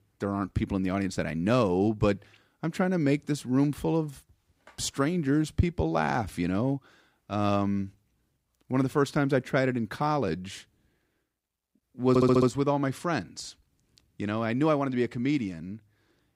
there aren't people in the audience that i know but i'm trying to make this room full of strangers people laugh you know um one of the first times I tried it in college was with all my friends. You know, I knew I wanted to be a comedian,